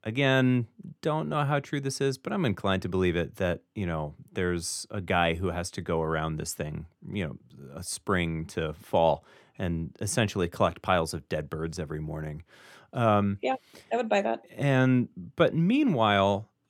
again, don't know how true this is, but I'm inclined to believe it that you know there's a guy who has to go around this thing, you know, a spring to fall. And essentially collect piles of dead birds every morning. Um, yeah, I would buy that. And but meanwhile,